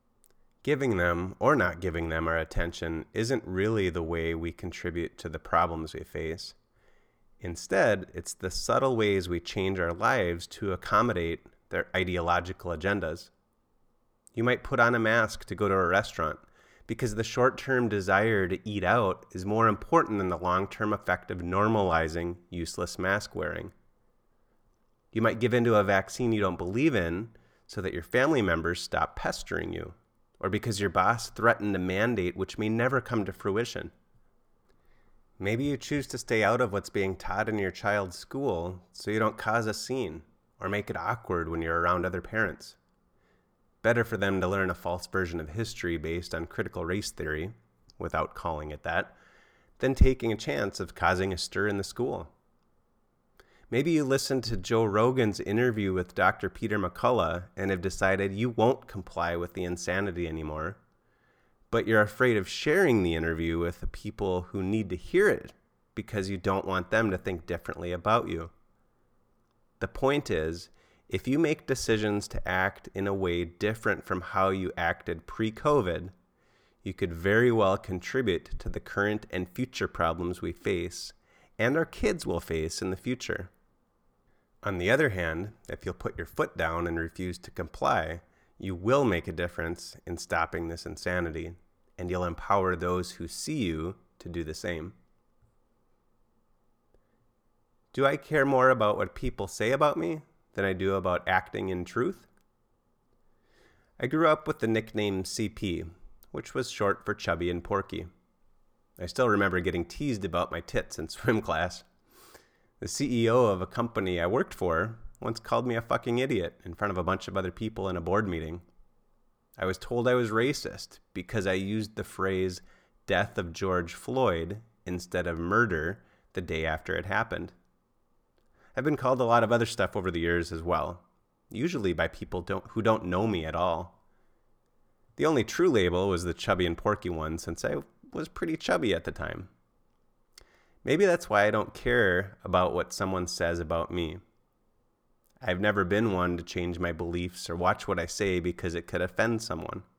Giving them or not giving them our attention isn't really the way we contribute to the problems we face. Instead, it's the subtle ways we change our lives to accommodate their ideological agendas. You might put on a mask to go to a restaurant. Because the short term desire to eat out is more important than the long term effect of normalizing useless mask wearing. You might give in to a vaccine you don't believe in so that your family members stop pestering you, or because your boss threatened a mandate which may never come to fruition. Maybe you choose to stay out of what's being taught in your child's school so you don't cause a scene or make it awkward when you're around other parents. Better for them to learn a false version of history based on critical race theory, without calling it that, than taking a chance of causing a stir in the school. Maybe you listened to Joe Rogan's interview with Dr. Peter McCullough and have decided you won't comply with the insanity anymore, but you're afraid of sharing the interview with the people who need to hear it because you don't want them to think differently about you. The point is. If you make decisions to act in a way different from how you acted pre COVID, you could very well contribute to the current and future problems we face and our kids will face in the future. On the other hand, if you'll put your foot down and refuse to comply, you will make a difference in stopping this insanity and you'll empower those who see you to do the same. Do I care more about what people say about me? Than I do about acting in truth? I grew up with the nickname CP, which was short for Chubby and Porky. I still remember getting teased about my tits in swim class. The CEO of a company I worked for once called me a fucking idiot in front of a bunch of other people in a board meeting. I was told I was racist because I used the phrase death of George Floyd instead of murder the day after it happened. I've been called a lot of other stuff over the years as well, usually by people don't, who don't know me at all. The only true label was the chubby and porky one, since I was pretty chubby at the time. Maybe that's why I don't care about what someone says about me. I've never been one to change my beliefs or watch what I say because it could offend someone.